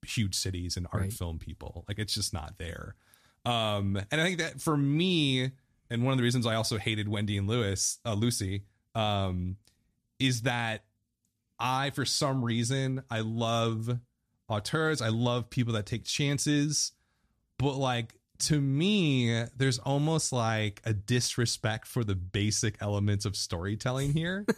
huge cities and art right. and film people. Like, it's just not there um and i think that for me and one of the reasons i also hated wendy and lewis uh, lucy um is that i for some reason i love auteurs i love people that take chances but like to me there's almost like a disrespect for the basic elements of storytelling here